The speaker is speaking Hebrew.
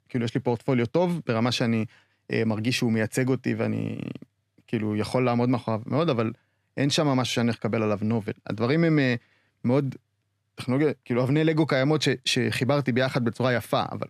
כאילו יש לי פורטפוליו טוב, ברמה שאני מרגיש שהוא מייצג אותי ואני כאילו יכול לעמוד מאחוריו מאוד אבל אין שם משהו שאני אקבל עליו נובל הדברים הם uh, מאוד טכנולוגיה, כאילו אבני לגו קיימות ש- שחיברתי ביחד בצורה יפה